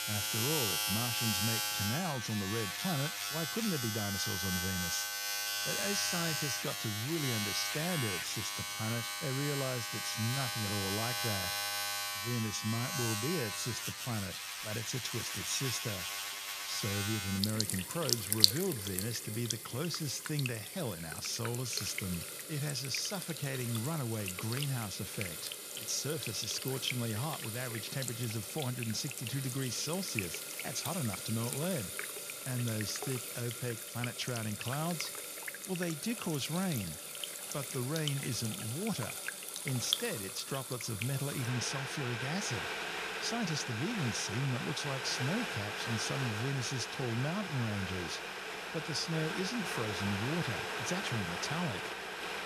After all, if Martians make canals on the red planet, why couldn't there be dinosaurs on Venus? But as scientists got to really understand Earth's sister planet, they realized it's nothing at all like that. Venus might well be Earth's sister planet, but it's a twisted sister. Soviet and American probes revealed Venus to be the closest thing to hell in our solar system. It has a suffocating runaway greenhouse effect. Its surface is scorchingly hot, with average temperatures of 462 degrees Celsius. That's hot enough to melt lead. And those thick, opaque planet shrouding clouds. Well, they do cause rain, but the rain isn't water. Instead, it's droplets of metal-eating sulfuric acid. Scientists have even seen what looks like snow caps on some of Venus's tall mountain ranges, but the snow isn't frozen water. It's actually metallic.